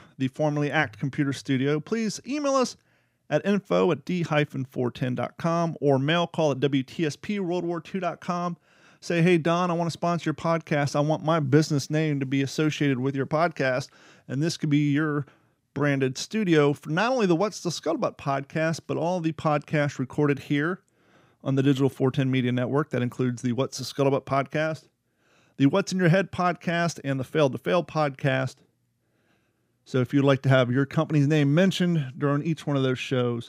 the formerly ACT Computer Studio, please email us. At info at d 410.com or mail call at WTSPWorldWar2.com. Say, hey, Don, I want to sponsor your podcast. I want my business name to be associated with your podcast. And this could be your branded studio for not only the What's the Scuttlebutt podcast, but all the podcasts recorded here on the Digital 410 Media Network. That includes the What's the Scuttlebutt podcast, the What's in Your Head podcast, and the Fail to Fail podcast. So, if you'd like to have your company's name mentioned during each one of those shows